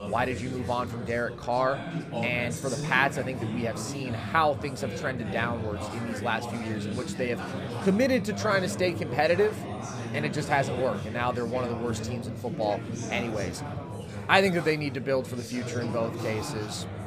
why did you move on from Derek Carr? And for the Pats, I think that we have seen how things have trended downwards in these last few years, in which they have committed to trying to stay competitive. And it just hasn't worked. And now they're one of the worst teams in football, anyways. I think that they need to build for the future in both cases.